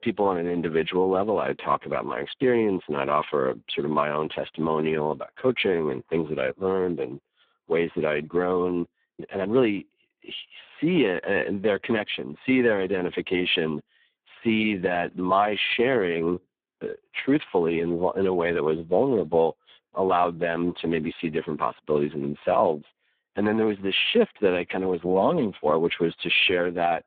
people on an individual level, I'd talk about my experience and I'd offer a sort of my own testimonial about coaching and things that I'd learned and ways that I'd grown, and I'd really see it, uh, their connection, see their identification, see that my sharing. Truthfully, in, in a way that was vulnerable, allowed them to maybe see different possibilities in themselves. And then there was this shift that I kind of was longing for, which was to share that